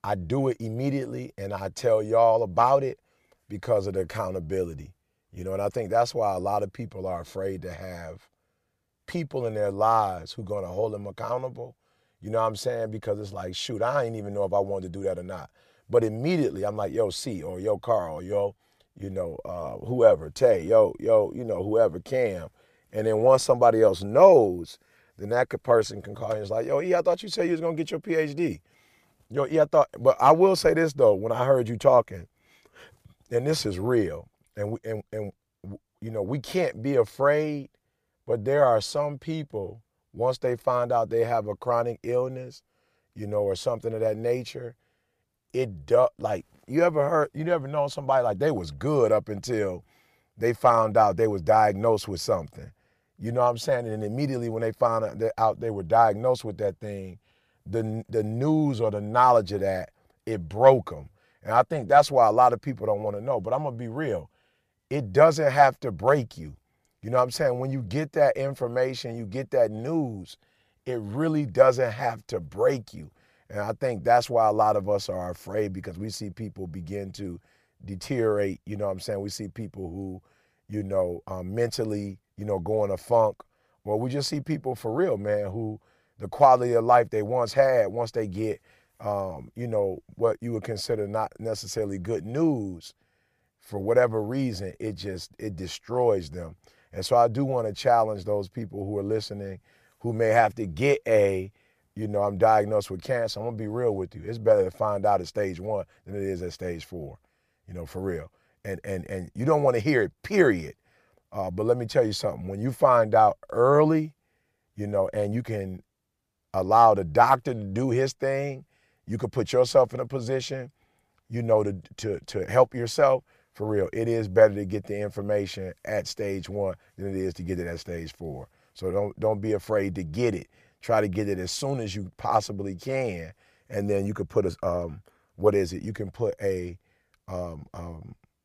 I do it immediately and I tell y'all about it because of the accountability. You know, and I think that's why a lot of people are afraid to have People in their lives who're gonna hold them accountable, you know. what I'm saying because it's like, shoot, I ain't even know if I wanted to do that or not. But immediately, I'm like, yo, C, or yo, Carl, or, yo, you know, uh, whoever, Tay, yo, yo, you know, whoever, Cam. And then once somebody else knows, then that person can call you and is like, yo, yeah, I thought you said you was gonna get your PhD. Yo, yeah, I thought. But I will say this though, when I heard you talking, and this is real, and we and and you know, we can't be afraid. But there are some people, once they find out they have a chronic illness, you know, or something of that nature, it, du- like, you ever heard, you never know somebody like they was good up until they found out they was diagnosed with something. You know what I'm saying? And immediately when they found out they were diagnosed with that thing, the, the news or the knowledge of that, it broke them. And I think that's why a lot of people don't wanna know, but I'm gonna be real. It doesn't have to break you you know what i'm saying? when you get that information, you get that news, it really doesn't have to break you. and i think that's why a lot of us are afraid because we see people begin to deteriorate. you know what i'm saying? we see people who, you know, um, mentally, you know, going a funk. well, we just see people for real, man, who the quality of life they once had, once they get, um, you know, what you would consider not necessarily good news, for whatever reason, it just, it destroys them and so i do want to challenge those people who are listening who may have to get a you know i'm diagnosed with cancer i'm going to be real with you it's better to find out at stage one than it is at stage four you know for real and and and you don't want to hear it period uh, but let me tell you something when you find out early you know and you can allow the doctor to do his thing you can put yourself in a position you know to to to help yourself for real, it is better to get the information at stage one than it is to get it at stage four. So don't don't be afraid to get it, try to get it as soon as you possibly can. And then you can put a, um, what is it? You can put a, um, um,